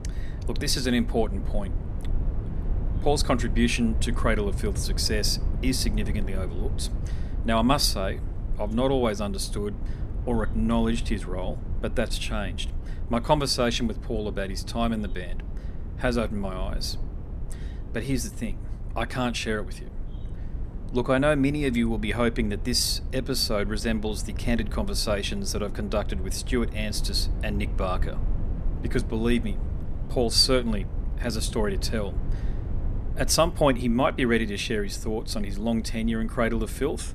look, this is an important point. Paul's contribution to Cradle of Filth's success is significantly overlooked. Now, I must say, I've not always understood or acknowledged his role, but that's changed. My conversation with Paul about his time in the band has opened my eyes. But here's the thing i can't share it with you. look, i know many of you will be hoping that this episode resembles the candid conversations that i've conducted with stuart anstis and nick barker. because believe me, paul certainly has a story to tell. at some point, he might be ready to share his thoughts on his long tenure in cradle of filth.